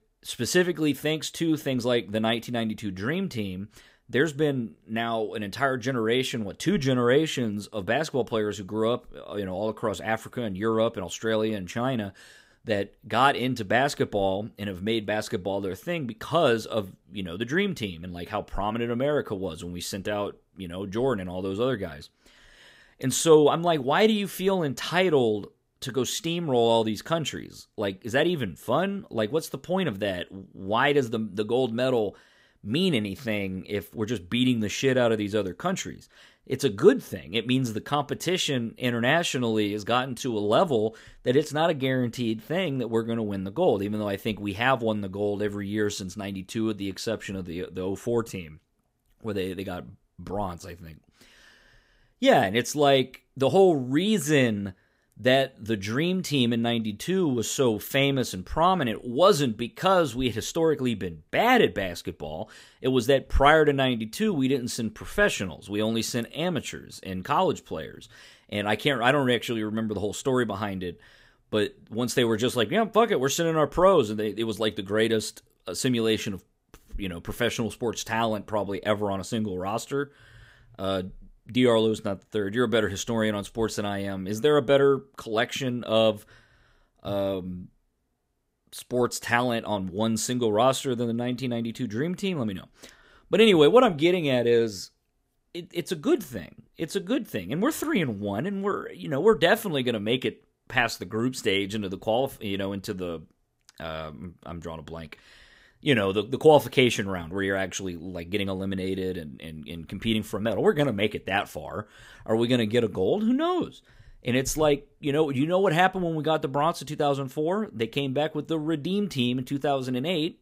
specifically thanks to things like the 1992 Dream Team, there's been now an entire generation, what two generations of basketball players who grew up, you know, all across Africa and Europe and Australia and China that got into basketball and have made basketball their thing because of you know the dream team and like how prominent america was when we sent out you know jordan and all those other guys. And so I'm like why do you feel entitled to go steamroll all these countries? Like is that even fun? Like what's the point of that? Why does the the gold medal mean anything if we're just beating the shit out of these other countries? It's a good thing. It means the competition internationally has gotten to a level that it's not a guaranteed thing that we're going to win the gold even though I think we have won the gold every year since 92 with the exception of the the 04 team where they, they got bronze I think. Yeah, and it's like the whole reason that the dream team in 92 was so famous and prominent it wasn't because we had historically been bad at basketball it was that prior to 92 we didn't send professionals we only sent amateurs and college players and i can't i don't actually remember the whole story behind it but once they were just like yeah fuck it we're sending our pros and they, it was like the greatest uh, simulation of you know professional sports talent probably ever on a single roster uh D.R. Lewis, not the third. You're a better historian on sports than I am. Is there a better collection of um sports talent on one single roster than the nineteen ninety two Dream Team? Let me know. But anyway, what I'm getting at is it, it's a good thing. It's a good thing. And we're three and one, and we're, you know, we're definitely gonna make it past the group stage into the qualify, you know, into the um I'm drawing a blank. You know the, the qualification round where you're actually like getting eliminated and, and, and competing for a medal. We're gonna make it that far. Are we gonna get a gold? Who knows. And it's like you know you know what happened when we got the bronze in two thousand four. They came back with the redeem team in two